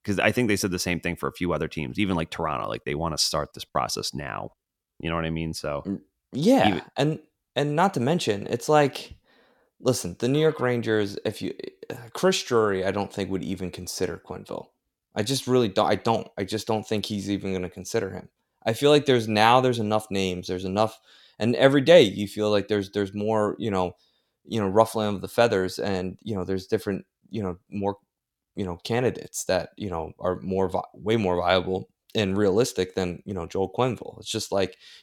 I think they said the same thing for a few other teams even like Toronto like they want to start this process now you know what I mean so yeah even- and and not to mention it's like listen the New York Rangers if you Chris Drury I don't think would even consider Quinville. I just really don't I don't I just don't think he's even going to consider him I feel like there's now there's enough names there's enough and every day you feel like there's there's more you know you know ruffling of the feathers and you know there's different you know more you know candidates that you know are more vi- way more viable and realistic than you know Joel Quenville it's just like